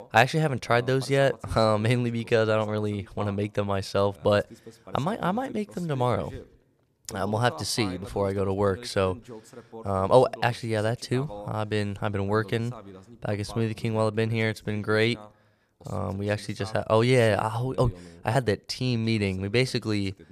I actually haven't tried those yet, uh, mainly because I don't really want to make them myself. But I might I might make them tomorrow. Um, we'll have to see before I go to work. So um, oh, actually, yeah, that too. I've been I've been working back at Smoothie King while I've been here. It's been great. Um, we actually just had oh yeah I, oh, I had that team meeting. We basically